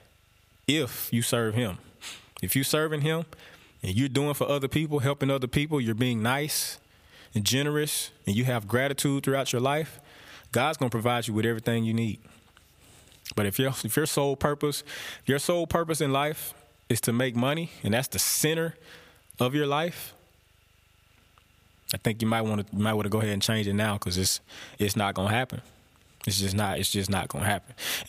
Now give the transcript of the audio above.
if you serve him. if you're serving him and you're doing for other people, helping other people you're being nice and generous and you have gratitude throughout your life God's going to provide you with everything you need but if your if your sole purpose, your sole purpose in life is to make money, and that's the center of your life. I think you might want to might want to go ahead and change it now because it's it's not gonna happen it's just not it's just not gonna happen